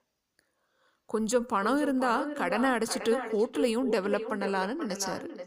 கொஞ்சம் பணம் இருந்தால் கடனை அடைச்சிட்டு ஹோட்டலையும் டெவலப் பண்ணலான்னு நினச்சாரு